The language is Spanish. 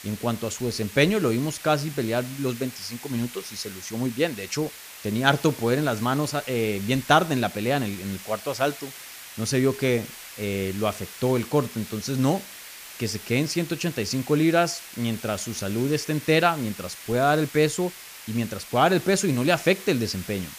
Y en cuanto a su desempeño, lo vimos casi pelear los 25 minutos y se lució muy bien. De hecho, tenía harto poder en las manos eh, bien tarde en la pelea, en el, en el cuarto asalto. No se vio que eh, lo afectó el corte. Entonces, no, que se queden 185 libras mientras su salud esté entera, mientras pueda dar el peso y mientras pueda dar el peso y no le afecte el desempeño.